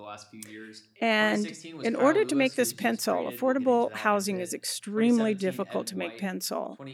And in order to make this pencil, affordable housing is extremely difficult to make pencil.